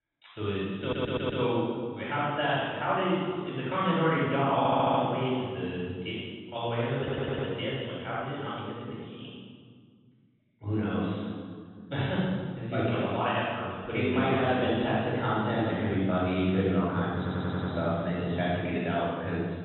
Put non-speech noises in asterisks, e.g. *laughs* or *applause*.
So, so how did that? How did if the content already got all the way into the di- all the way under the disc? Like, how did it not end up in the game? Who knows? *laughs* it seems like, like it, a lot of effort to put it. It might something. not have been tested content. It could be buggy. It could have been all kinds of stuff. And they just had to get it out because